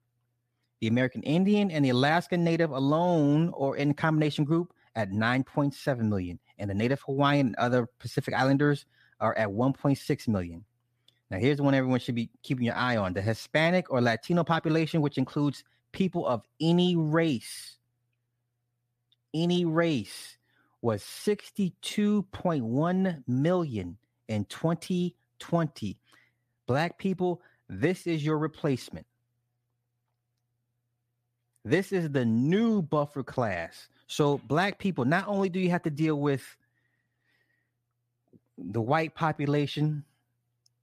the American Indian and the Alaskan Native alone or in combination group at 9.7 million, and the Native Hawaiian and other Pacific Islanders are at 1.6 million. Now here's the one everyone should be keeping your eye on, the Hispanic or Latino population which includes people of any race. Any race was 62.1 million in 2020. Black people, this is your replacement. This is the new buffer class. So black people, not only do you have to deal with the white population